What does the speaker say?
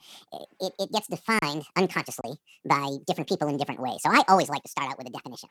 it, it gets defined unconsciously by different people in different ways. So, I always like to start out with a definition